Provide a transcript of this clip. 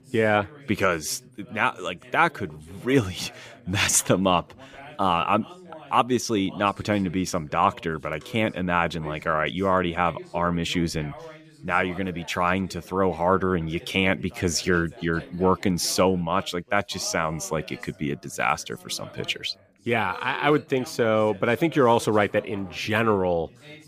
yeah because now like that could really mess them up uh i'm obviously not pretending to be some doctor but i can't imagine like all right you already have arm issues and now you're going to be trying to throw harder, and you can't because you're you're working so much. Like that, just sounds like it could be a disaster for some pitchers. Yeah, I, I would think so. But I think you're also right that in general,